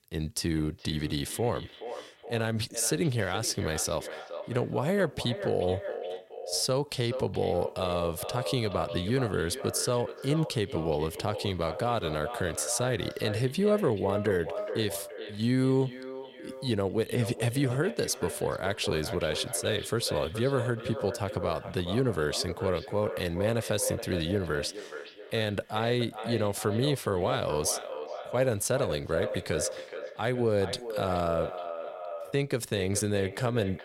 into DVD form. And I'm sitting here asking myself, you know, why are people. So capable of talking about the universe, but so incapable of talking about God in our current society. And have you ever wondered if you, you know, if, have you heard this before? Actually, is what I should say. First of all, have you ever heard people talk about the universe and quote unquote and manifesting through the universe? And I, you know, for me, for a while, it was quite unsettling, right? Because I would, uh, Think of things and they would come in